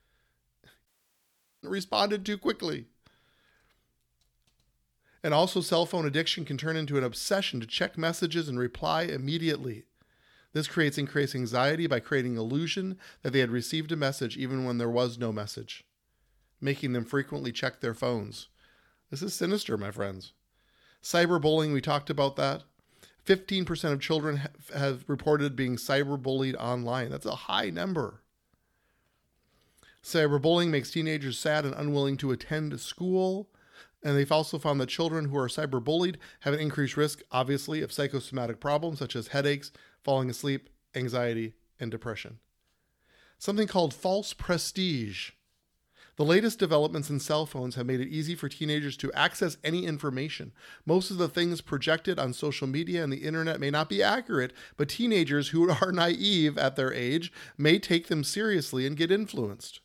isn't responded to quickly. And also, cell phone addiction can turn into an obsession to check messages and reply immediately this creates increased anxiety by creating illusion that they had received a message even when there was no message, making them frequently check their phones. this is sinister, my friends. cyberbullying, we talked about that. 15% of children have reported being cyberbullied online. that's a high number. cyberbullying makes teenagers sad and unwilling to attend school. and they've also found that children who are cyberbullied have an increased risk, obviously, of psychosomatic problems such as headaches, Falling asleep, anxiety, and depression. Something called false prestige. The latest developments in cell phones have made it easy for teenagers to access any information. Most of the things projected on social media and the internet may not be accurate, but teenagers who are naive at their age may take them seriously and get influenced.